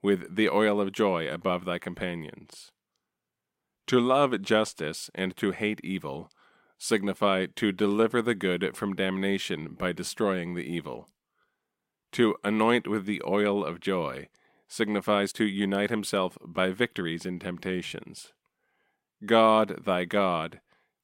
with the oil of joy above thy companions. To love justice and to hate evil signify to deliver the good from damnation by destroying the evil. To anoint with the oil of joy signifies to unite himself by victories in temptations. God, thy God,